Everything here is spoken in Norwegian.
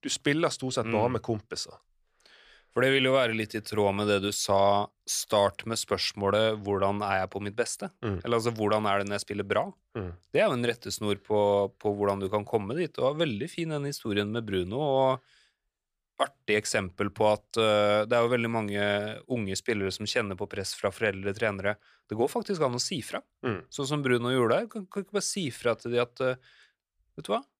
Du spiller stort sett bare mm. med kompiser. For det vil jo være litt i tråd med det du sa, start med spørsmålet hvordan er jeg på mitt beste? Mm. Eller altså, hvordan er det når jeg spiller bra? Mm. Det er jo en rettesnor på, på hvordan du kan komme dit, og det var veldig fin den historien med Bruno. Og artig eksempel på at uh, det er jo veldig mange unge spillere som kjenner på press fra foreldre, trenere. Det går faktisk an å si fra, mm. sånn som Bruno gjorde der. Kan du ikke bare si fra til de at uh, Vet du hva?